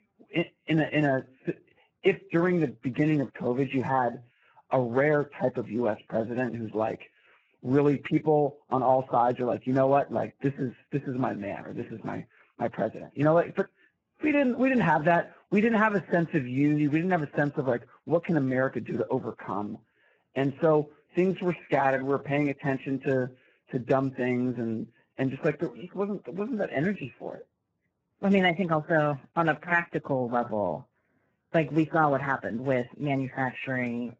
in, in a, in a, if during the beginning of COVID, you had a rare type of US president who's like really people on all sides are like, you know what, like this is, this is my man or this is my, my president, you know, like, but. We didn't we didn't have that. We didn't have a sense of unity. We didn't have a sense of like what can America do to overcome. And so things were scattered. We we're paying attention to to dumb things and and just like there just wasn't there wasn't that energy for it. I mean, I think also on a practical level, like we saw what happened with manufacturing,